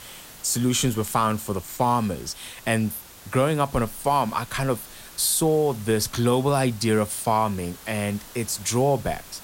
Solutions were found for the farmers. And growing up on a farm, I kind of saw this global idea of farming and its drawbacks.